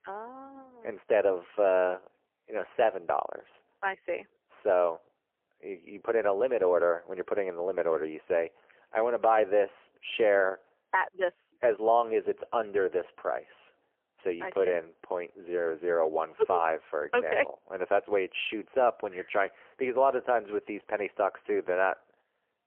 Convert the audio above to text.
Oh. Instead of uh, you know, seven dollars. I see. So you, you put in a limit order. When you're putting in the limit order, you say, I want to buy this share at this as long as it's under this price. So you I put see. in .0015, for example. okay. And if that's the way it shoots up when you're trying because a lot of times with these penny stocks too, they're not